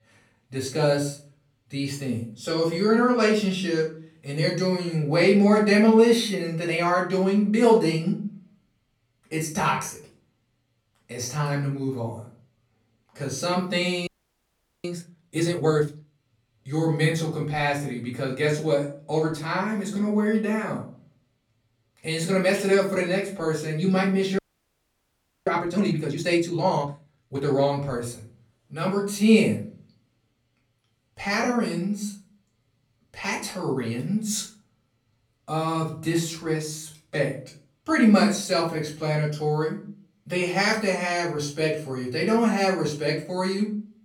discuss these things. So if you're in a relationship and they're doing way more demolition than they are doing building, it's toxic. It's time to move on. Cuz some things isn't worth your mental capacity because guess what, over time it's going to wear you down. And it's gonna mess it up for the next person. You might miss your opportunity because you stayed too long with the wrong person. Number 10. Patterns, patterns of disrespect. Pretty much self-explanatory. They have to have respect for you. If they don't have respect for you,